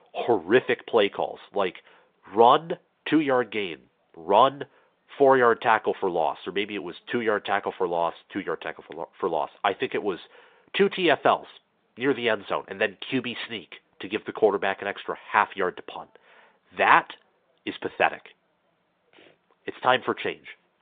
horrific play calls like run, two yard gain, run, four yard tackle for loss. Or maybe it was two yard tackle for loss, two yard tackle for, lo- for loss. I think it was two TFLs near the end zone and then QB sneak to give the quarterback an extra half yard to punt. That is pathetic. It's time for change